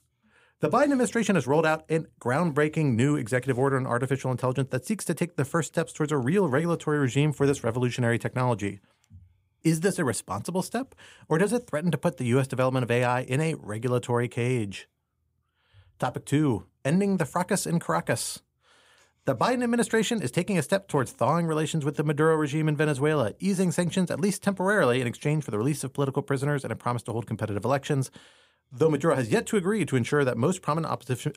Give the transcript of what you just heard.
The Biden administration has rolled out a groundbreaking new executive order on artificial intelligence that seeks to take the first steps towards a real regulatory regime for this revolutionary technology. Is this a responsible step, or does it threaten to put the US development of AI in a regulatory cage? Topic two ending the fracas in Caracas. The Biden administration is taking a step towards thawing relations with the Maduro regime in Venezuela, easing sanctions at least temporarily in exchange for the release of political prisoners and a promise to hold competitive elections, though Maduro has yet to agree to ensure that most prominent